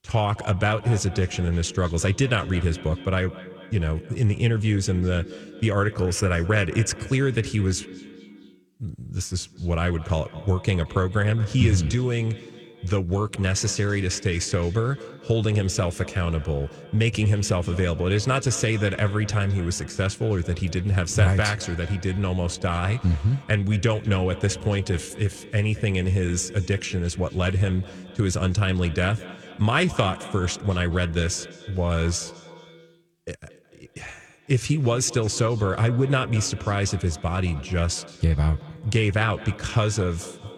talk about his addiction and his struggles i did not read his book but i you know in the interviews and the the articles that i read it's clear that he was this is what I would call it working a program he mm-hmm. is doing the work necessary to stay sober, holding himself accountable, making himself available It is not to say that every time he was successful or that he didn't have setbacks right. or that he didn't almost die mm-hmm. and we don't know at this point if if anything in his addiction is what led him to his untimely death. My thought first when I read this was if he was still sober i would not be surprised if his body just gave out gave out because of